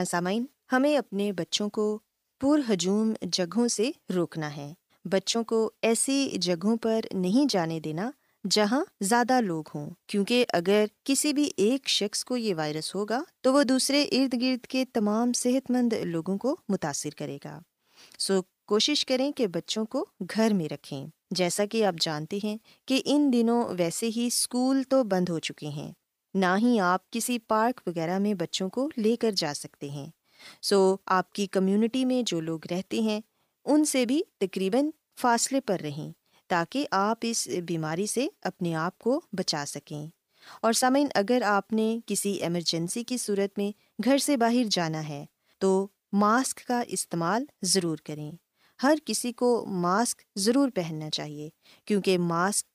سامائن, ہمیں اپنے بچوں کو پور ہجوم جگہوں سے روکنا ہے بچوں کو ایسی جگہوں پر نہیں جانے دینا جہاں زیادہ لوگ ہوں کیونکہ اگر کسی بھی ایک شخص کو یہ وائرس ہوگا تو وہ دوسرے ارد گرد کے تمام صحت مند لوگوں کو متاثر کرے گا سو so, کوشش کریں کہ بچوں کو گھر میں رکھیں جیسا کہ آپ جانتے ہیں کہ ان دنوں ویسے ہی اسکول تو بند ہو چکے ہیں نہ ہی آپ کسی پارک وغیرہ میں بچوں کو لے کر جا سکتے ہیں سو so, آپ کی کمیونٹی میں جو لوگ رہتے ہیں ان سے بھی تقریباً فاصلے پر رہیں تاکہ آپ اس بیماری سے اپنے آپ کو بچا سکیں اور سمعن اگر آپ نے کسی ایمرجنسی کی صورت میں گھر سے باہر جانا ہے تو ماسک کا استعمال ضرور کریں ہر کسی کو ماسک ضرور پہننا چاہیے کیونکہ ماسک